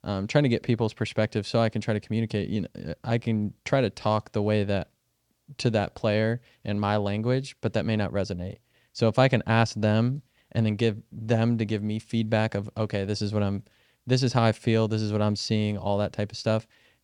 I'm um, trying to get people's perspective so I can try to communicate, you know, I can try to talk the way that to that player in my language, but that may not resonate. So if I can ask them and then give them to give me feedback of okay, this is what I'm this is how I feel, this is what I'm seeing, all that type of stuff,